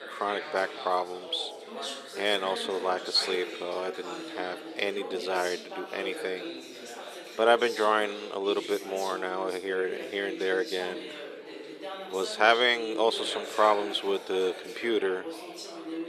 chronic back problems and also, the lack of sleep. Uh, I didn't have any desire to do anything. But I've been drawing a little bit more now, here and, here and there again. Was having also some problems with the computer,